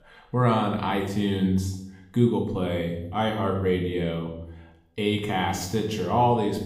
we're on iTunes, Google Play, iHeartRadio, Acast, Stitcher, all these